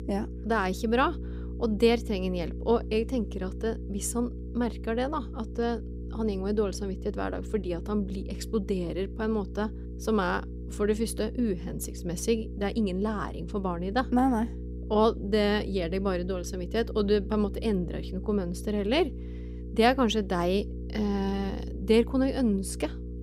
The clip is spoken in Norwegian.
Ja. Det er ikke bra. Og der trenger en hjelp. Og jeg tenker at det, hvis han merker det, da, at han gjengår i dårlig samvittighet hver dag fordi at han blir, eksploderer på en måte som er, for det første, uhensiktsmessig, det er ingen læring for barnet i det. Nei, nei. Og det gir deg bare dårlig samvittighet. Og du på en måte endrer ikke noe mønster heller. Det er kanskje de eh, Der kunne jeg ønske